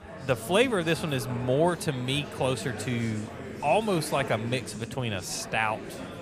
the flavor of this one is more to me closer to almost like a mix between a stout